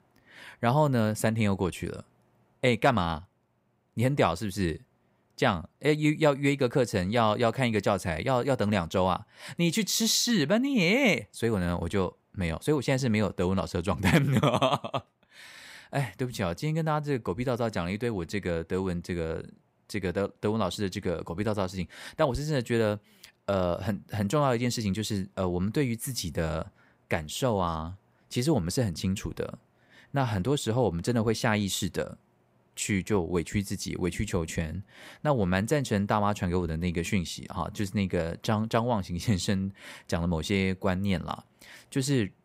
？然后呢，三天又过去了，哎，干嘛？你很屌是不是？这样，哎，要要约一个课程，要要看一个教材，要要等两周啊？你去吃屎吧你！所以我呢，我就。没有，所以我现在是没有德文老师的状态的。哎 ，对不起啊、哦，今天跟大家这个狗屁倒造讲了一堆，我这个德文这个这个德德文老师的这个狗屁叨的事情。但我是真的觉得，呃，很很重要的一件事情就是，呃，我们对于自己的感受啊，其实我们是很清楚的。那很多时候，我们真的会下意识的去就委屈自己，委曲求全。那我蛮赞成大妈传给我的那个讯息哈、啊，就是那个张张望行先生讲的某些观念啦。就是